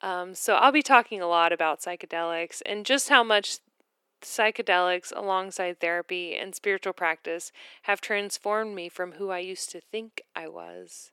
Um, so, I'll be talking a lot about psychedelics and just how much psychedelics alongside therapy and spiritual practice have transformed me from who I used to think I was.